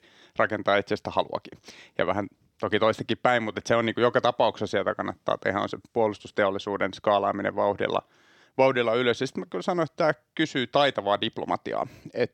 rakentaa itsestä haluakin. Ja vähän toki toistakin päin, mutta että se on niin kuin joka tapauksessa sieltä kannattaa tehdä on se puolustusteollisuuden skaalaaminen vauhdilla, vauhdilla ylös. mä kyllä sanoin, että tämä kysyy taitavaa diplomatiaa, et,